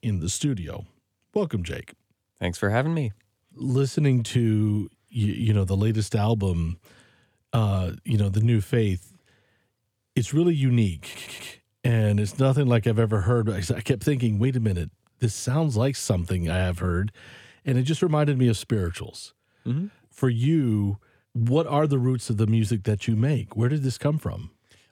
in the studio. Welcome, Jake. Thanks for having me. Listening to you know the latest album, uh, you know the New Faith, it's really unique and it's nothing like I've ever heard. I kept thinking, wait a minute, this sounds like something I have heard, and it just reminded me of spirituals. Mm-hmm. For you, what are the roots of the music that you make? Where did this come from?